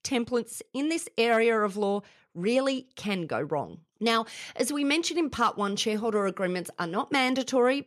templates in this area of law really can go wrong. Now, as we mentioned in part one, shareholder agreements are not mandatory,